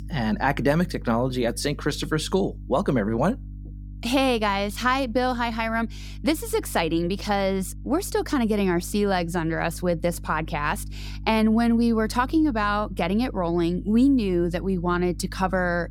and academic technology at St. Christopher School. Welcome, everyone. Hey guys. Hi Bill. Hi Hiram. This is exciting because we're still kind of getting our sea legs under us with this podcast. And when we were talking about getting it rolling, we knew that we wanted to cover